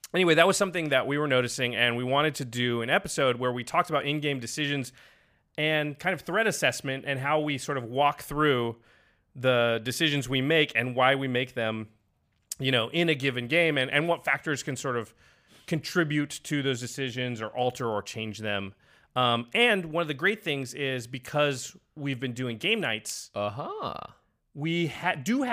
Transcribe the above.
Anyway, that was something that we were noticing, and we wanted to do an episode where we talked about in-game decisions and kind of threat assessment and how we sort of walk through the decisions we make and why we make them, you know, in a given game, and and what factors can sort of contribute to those decisions or alter or change them. Um, and one of the great things is because we've been doing game nights, uh huh, we ha- do